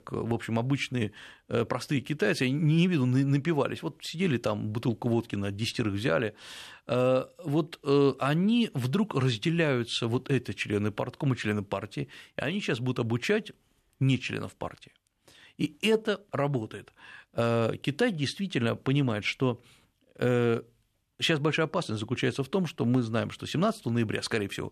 в общем, обычные простые китайцы, не видно, напивались, вот сидели там, бутылку водки на десятерых взяли, вот они вдруг разделяются, вот это члены парткома, члены партии, и они сейчас будут обучать не членов партии. И это работает. Китай действительно понимает, что сейчас большая опасность заключается в том, что мы знаем, что 17 ноября, скорее всего,